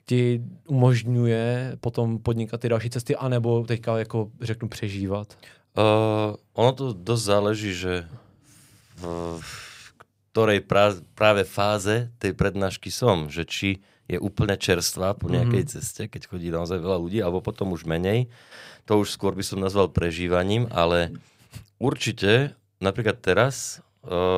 ti umožňuje potom podnikať tie ďalšie cesty, anebo teďka, ako řeknú, prežívať? Uh, ono to dosť záleží, že uh, v ktorej práve fáze tej prednášky som. Že či je úplne čerstvá po uh -huh. nejakej ceste, keď chodí naozaj veľa ľudí, alebo potom už menej. To už skôr by som nazval prežívaním, ale určite, napríklad teraz,